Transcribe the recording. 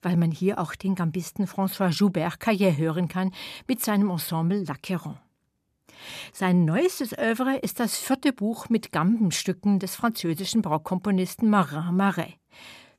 weil man hier auch den Gambisten François Joubert caillé hören kann, mit seinem Ensemble La Queron. Sein neuestes Oeuvre ist das vierte Buch mit Gambenstücken des französischen Barockkomponisten Marin Marais.